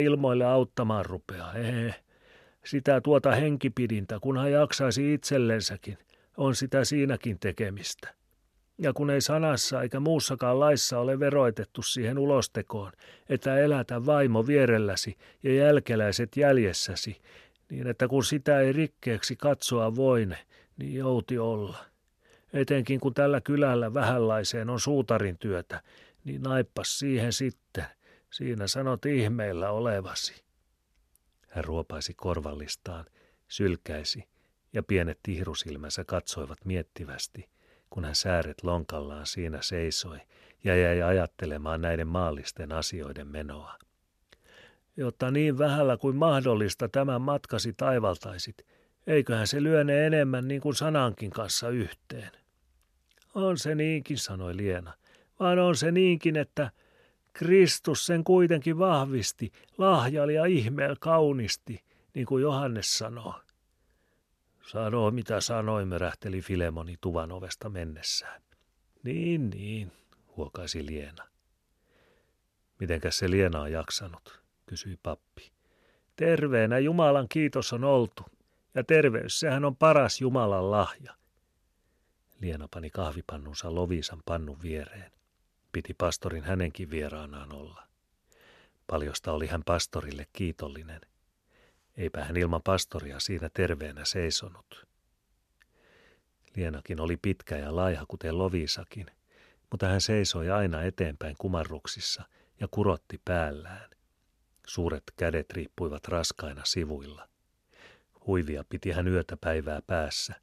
ilmoille auttamaan rupea, he sitä tuota henkipidintä, kun hän jaksaisi itsellensäkin, on sitä siinäkin tekemistä. Ja kun ei sanassa eikä muussakaan laissa ole veroitettu siihen ulostekoon, että elätä vaimo vierelläsi ja jälkeläiset jäljessäsi, niin että kun sitä ei rikkeeksi katsoa voine, niin jouti olla. Etenkin kun tällä kylällä vähänlaiseen on suutarin työtä, niin naippas siihen sitten, siinä sanot ihmeellä olevasi. Hän ruopaisi korvallistaan, sylkäisi ja pienet tihrusilmänsä katsoivat miettivästi, kun hän sääret lonkallaan siinä seisoi ja jäi ajattelemaan näiden maallisten asioiden menoa. Jotta niin vähällä kuin mahdollista tämän matkasi taivaltaisit, eiköhän se lyöne enemmän niin kuin sanankin kanssa yhteen. On se niinkin, sanoi Liena, vaan on se niinkin, että... Kristus sen kuitenkin vahvisti, lahjali ja ihmeellä kaunisti, niin kuin Johannes sanoo. Sano, mitä sanoi, rähteli Filemoni tuvan ovesta mennessään. Niin, niin, huokaisi Liena. Mitenkäs se Liena on jaksanut, kysyi pappi. Terveenä Jumalan kiitos on oltu, ja terveys, sehän on paras Jumalan lahja. Liena pani kahvipannunsa lovisan pannun viereen piti pastorin hänenkin vieraanaan olla. Paljosta oli hän pastorille kiitollinen. Eipä hän ilman pastoria siinä terveenä seisonut. Lienakin oli pitkä ja laiha kuten Lovisakin, mutta hän seisoi aina eteenpäin kumarruksissa ja kurotti päällään. Suuret kädet riippuivat raskaina sivuilla. Huivia piti hän yötä päivää päässä